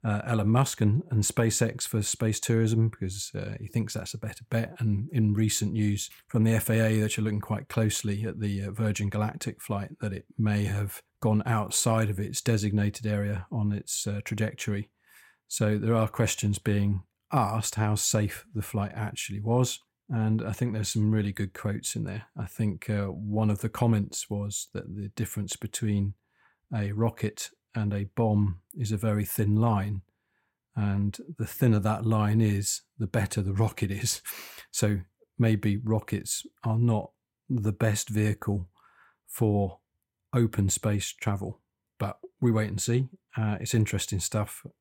Uh, Elon Musk and, and SpaceX for space tourism because uh, he thinks that's a better bet. And in recent news from the FAA that you're looking quite closely at the Virgin Galactic flight, that it may have gone outside of its designated area on its uh, trajectory. So there are questions being asked how safe the flight actually was. And I think there's some really good quotes in there. I think uh, one of the comments was that the difference between a rocket and a bomb is a very thin line and the thinner that line is the better the rocket is so maybe rockets are not the best vehicle for open space travel but we wait and see uh, it's interesting stuff